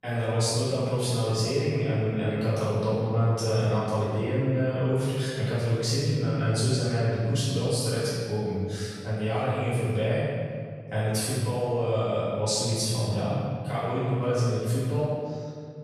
En daar was nood aan professionalisering. En, en ik had daar op dat moment uh, een aantal ideeën uh, over. En ik had er ook zin in. En, en zo zijn eigenlijk die koersen bij ons terechtgekomen. En de jaren gingen voorbij. En het voetbal uh, was zoiets van... ja ik ga ooit nog wel eens in het voetbal,